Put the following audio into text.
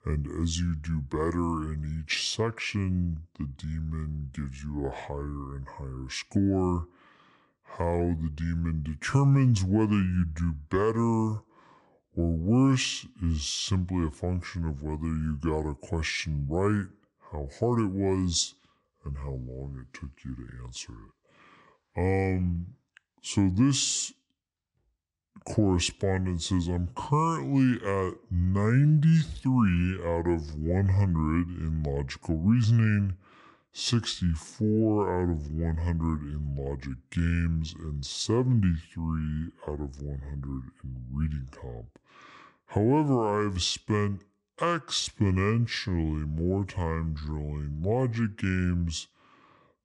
And as you do better in each section, the Demon gives you a higher and higher score. How the Demon determines whether you do better or worse is simply a function of whether you got a question right, how hard it was, and how long it took you to answer it. Um, so, this correspondence says I'm currently at 93 out of 100 in logical reasoning, 64 out of 100 in logic games, and 73 out of 100 in reading comp. However, I've spent exponentially more time drilling logic games